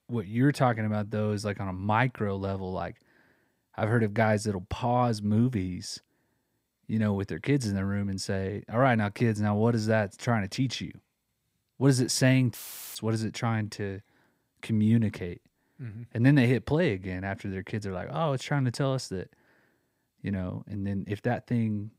what you're talking about though is like on a micro level like i've heard of guys that'll pause movies you know with their kids in the room and say all right now kids now what is that trying to teach you what is it saying us what is it trying to communicate mm-hmm. and then they hit play again after their kids are like oh it's trying to tell us that you know and then if that thing